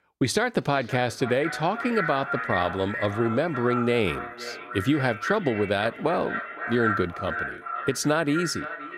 We start the podcast today talking about the problem of remembering names. If you have trouble with that, well, you're in good company. It's not easy.